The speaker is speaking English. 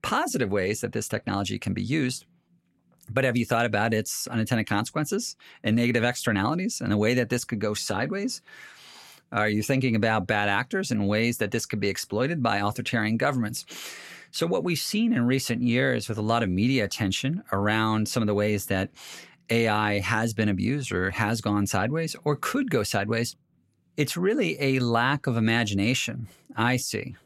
positive ways that this technology can be used. But have you thought about its unintended consequences and negative externalities and the way that this could go sideways? Are you thinking about bad actors and ways that this could be exploited by authoritarian governments? So, what we've seen in recent years with a lot of media attention around some of the ways that AI has been abused or has gone sideways or could go sideways. It's really a lack of imagination, I see,